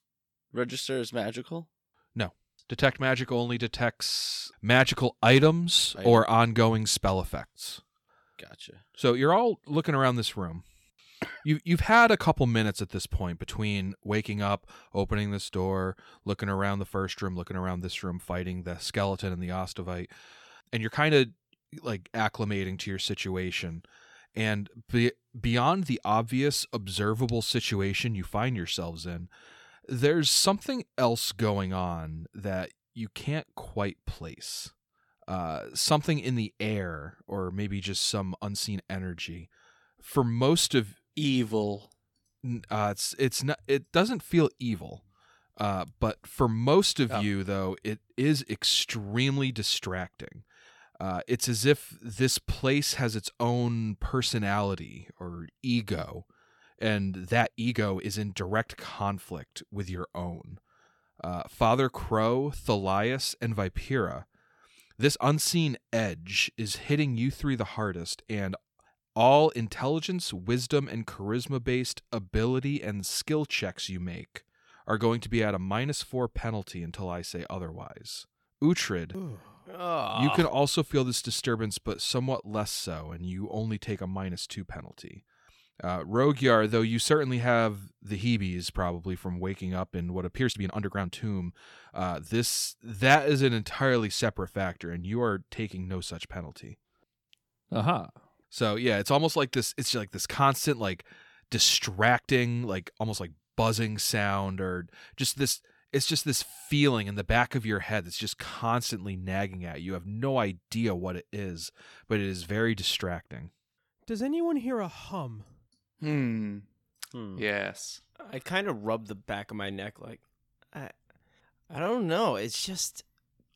register as magical? No. Detect magic only detects magical items I- or ongoing spell effects. Gotcha. So you're all looking around this room. You've, you've had a couple minutes at this point between waking up, opening this door, looking around the first room, looking around this room, fighting the skeleton and the Ostovite. And you're kind of. Like acclimating to your situation, and be, beyond the obvious, observable situation you find yourselves in, there's something else going on that you can't quite place. Uh, something in the air, or maybe just some unseen energy. For most of evil, uh, it's it's not. It doesn't feel evil. Uh, but for most of yeah. you, though, it is extremely distracting. Uh, it's as if this place has its own personality or ego, and that ego is in direct conflict with your own. Uh, Father Crow, Thalias, and Vipira, this unseen edge is hitting you three the hardest, and all intelligence, wisdom, and charisma-based ability and skill checks you make are going to be at a minus four penalty until I say otherwise. Utrid, you can also feel this disturbance, but somewhat less so, and you only take a minus two penalty. Uh Rogyar, though you certainly have the Heebies probably from waking up in what appears to be an underground tomb, uh, this that is an entirely separate factor, and you are taking no such penalty. Uh-huh. So yeah, it's almost like this it's just like this constant, like distracting, like almost like buzzing sound, or just this it's just this feeling in the back of your head that's just constantly nagging at you. You have no idea what it is, but it is very distracting. Does anyone hear a hum? Hmm. hmm. Yes. I kind of rub the back of my neck like I I don't know. It's just